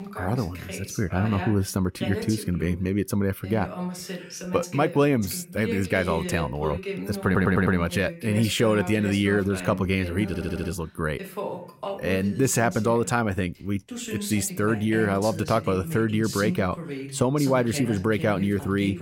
our other one is. That's weird. I don't know who this number two, your two is going to be. Maybe it's somebody I forgot. But Mike Williams, I think this guy's all the talent in the world. That's pretty much it. And he showed at the end of the year. There's a couple of games where he just looked great. And this happens all the time. I think we it's these third year. I love to talk about the third year breakout. So many wide receivers break out in year three.